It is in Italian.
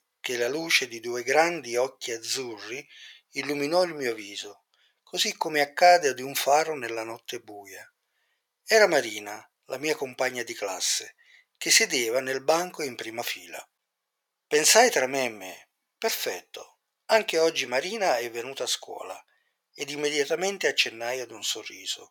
che la luce di due grandi occhi azzurri illuminò il mio viso così come accade ad un faro nella notte buia. Era Marina, la mia compagna di classe, che sedeva nel banco in prima fila. Pensai tra me e me, perfetto, anche oggi Marina è venuta a scuola, ed immediatamente accennai ad un sorriso.